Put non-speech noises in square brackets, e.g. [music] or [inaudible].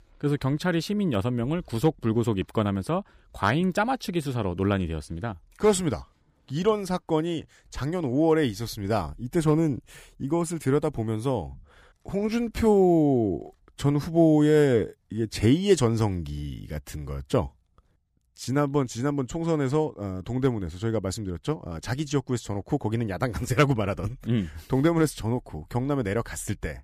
경찰이 시민 6명을 구속불구속 입건하면서 과잉 짜맞추기 수사로 논란이 되었습니다. 그렇습니다. 이런 사건이 작년 5월에 있었습니다. 이때 저는 이것을 들여다보면서 홍준표 전 후보의 이게 제2의 전성기 같은 거였죠. 지난번 지난번 총선에서 어, 동대문에서 저희가 말씀드렸죠. 어, 자기 지역구에서 저놓고 거기는 야당 강세라고 말하던 음. [laughs] 동대문에서 저놓고 경남에 내려갔을 때